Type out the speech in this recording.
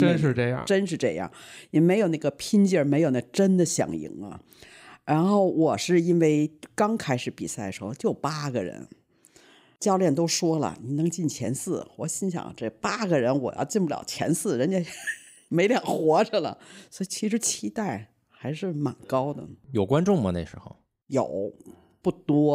，真是这样，真是这样，也没有那个拼劲儿，没有那真的想赢啊。然后我是因为刚开始比赛的时候就八个人，教练都说了，你能进前四。我心想，这八个人我要进不了前四，人家 没脸活着了。所以其实期待。还是蛮高的。有观众吗？那时候有不多